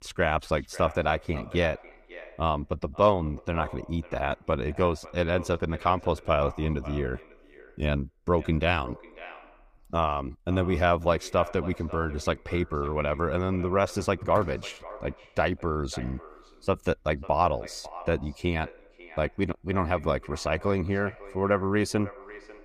scraps like stuff that i can't get um, but the bone they're not going to eat that but it goes it ends up in the compost pile at the end of the year and broken down um and then we have like stuff that we can burn just like paper or whatever and then the rest is like garbage like diapers and stuff that like bottles that you can't like we don't we don't have like recycling here for whatever reason